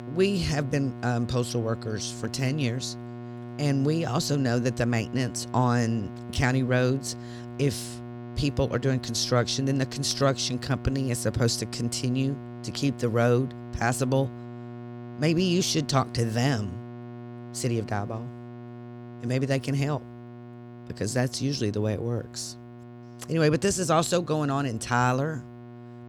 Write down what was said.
we have been um, postal workers for ten years, and we also know that the maintenance on county roads, if people are doing construction, then the construction company is supposed to continue to keep the road passable. Maybe you should talk to them, City of Dybala, and maybe they can help because that's usually the way it works. Anyway, but this is also going on in Tyler,